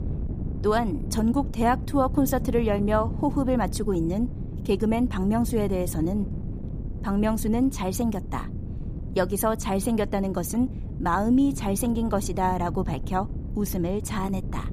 또한 전국 대학 투어 콘서트를 열며 호흡을 맞추고 있는 개그맨 박명수에 대해서는 박명수는 잘생겼다. 여기서 잘생겼다는 것은 마음이 잘생긴 것이다 라고 밝혀 웃음을 자아냈다.